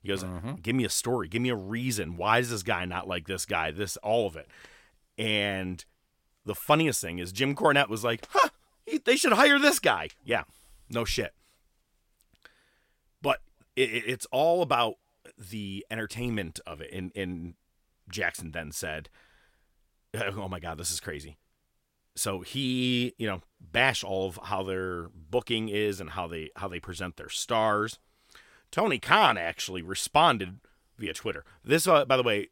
goes, uh-huh. "Give me a story. Give me a reason. Why is this guy not like this guy? This all of it." And the funniest thing is Jim Cornette was like, "Huh? He, they should hire this guy." Yeah. No shit, but it, it's all about the entertainment of it. And and Jackson then said, "Oh my god, this is crazy." So he, you know, bash all of how their booking is and how they how they present their stars. Tony Khan actually responded via Twitter. This, uh, by the way,